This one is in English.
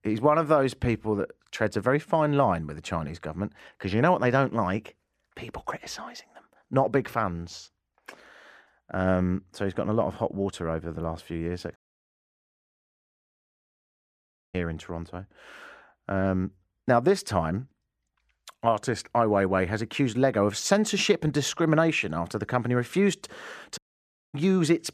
he's one of those people that treads a very fine line with the Chinese government because you know what they don't like: people criticising them. Not big fans. Um, so he's gotten a lot of hot water over the last few years. Exhibitions here in Toronto. Um, now this time. Artist Ai Weiwei has accused Lego of censorship and discrimination after the company refused to use its